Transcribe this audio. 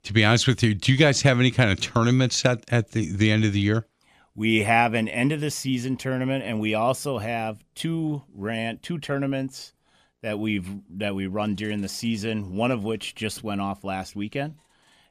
To be honest with you, do you guys have any kind of tournaments set at, at the the end of the year? We have an end of the season tournament and we also have two rant two tournaments that we've that we run during the season, one of which just went off last weekend.